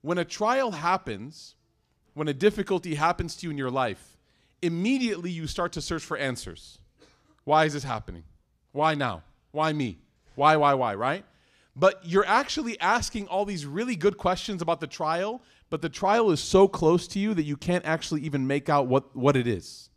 When a trial happens, when a difficulty happens to you in your life, immediately you start to search for answers. Why is this happening? Why now? Why me? Why, why, why, right? but you're actually asking all these really good questions about the trial but the trial is so close to you that you can't actually even make out what, what it is